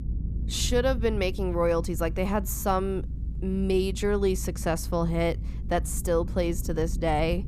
should have been making royalties? Like, they had some majorly successful hit that still plays to this day,